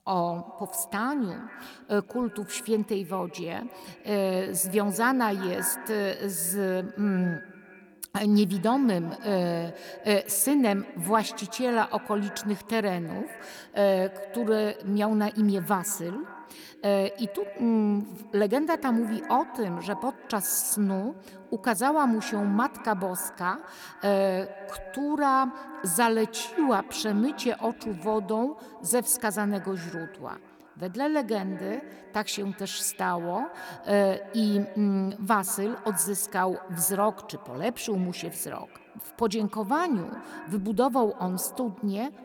O powstaniu kultu w Świętej Wodzie związana jest z niewidomym synem właściciela okolicznych terenów, który miał na imię Wasyl. I tu legenda ta mówi o tym, że podczas snu ukazała mu się Matka Boska, która zaleciła przemycie oczu wodą ze wskazanego źródła. Wedle legendy tak się też stało, i Wasyl odzyskał wzrok, czy polepszył mu się wzrok. W podziękowaniu, wybudował on studnię